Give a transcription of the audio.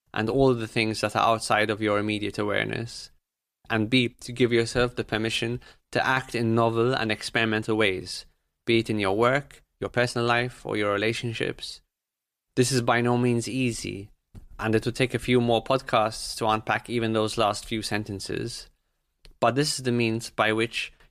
and all the things that are outside of your immediate awareness and b to give yourself the permission to act in novel and experimental ways be it in your work your personal life or your relationships this is by no means easy and it will take a few more podcasts to unpack even those last few sentences but this is the means by which